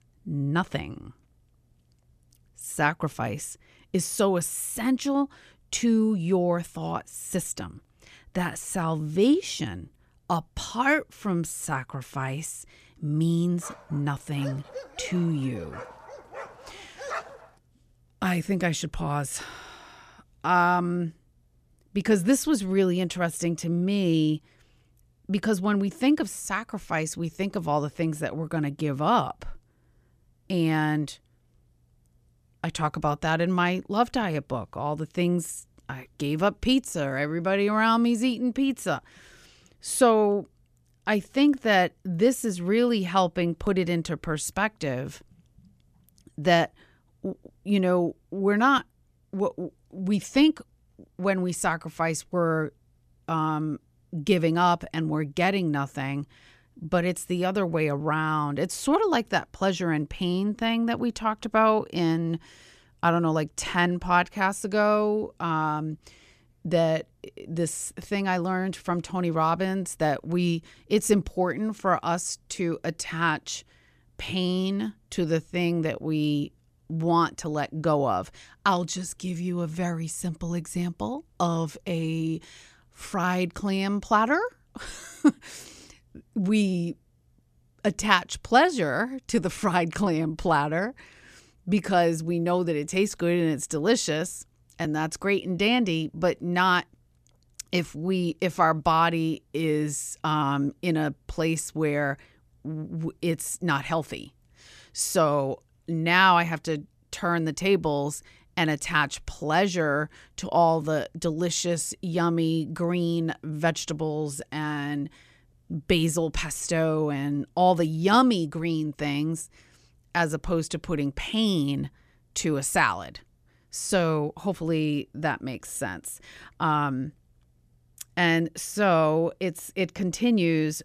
Nothing. Sacrifice is so essential to your thought system that salvation apart from sacrifice means nothing to you. I think I should pause um, because this was really interesting to me because when we think of sacrifice, we think of all the things that we're going to give up and i talk about that in my love diet book all the things i gave up pizza or everybody around me's eating pizza so i think that this is really helping put it into perspective that you know we're not what we think when we sacrifice we're um giving up and we're getting nothing but it's the other way around it's sort of like that pleasure and pain thing that we talked about in i don't know like 10 podcasts ago um, that this thing i learned from tony robbins that we it's important for us to attach pain to the thing that we want to let go of i'll just give you a very simple example of a fried clam platter we attach pleasure to the fried clam platter because we know that it tastes good and it's delicious and that's great and dandy but not if we if our body is um, in a place where it's not healthy so now i have to turn the tables and attach pleasure to all the delicious yummy green vegetables and basil pesto and all the yummy green things as opposed to putting pain to a salad so hopefully that makes sense um, and so it's it continues